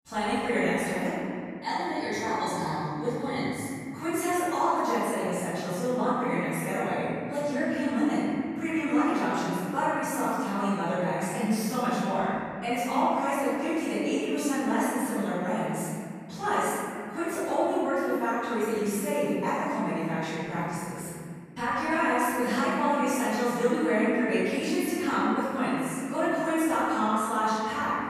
Planning for your next trip? Elevate your travel style with Quince. Quince has all the jet setting essentials you'll want for your next getaway, like European linen, premium luggage options, buttery soft Italian leather bags, and so much more, and is all priced at 50 to 80% less than similar brands. Plus, Quince only works with factories that use safe and ethical manufacturing practices. Pack your bags with high quality essentials you'll be wearing for vacations to come with Quince. Go to slash pack